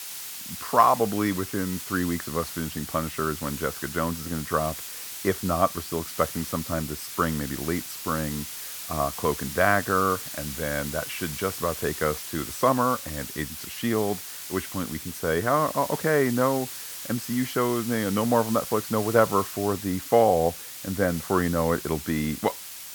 probably within three weeks of us finishing Punisher is when Jessica Jones is going to drop. If not, we're still expecting sometime this spring, maybe late spring. Uh, cloak and Dagger, and then that should just about take us to the summer and Agents of Shield. At which point we can say, oh, "Okay, no MCU shows, no, no Marvel Netflix, no whatever for the fall." And then before you know it, it'll be well,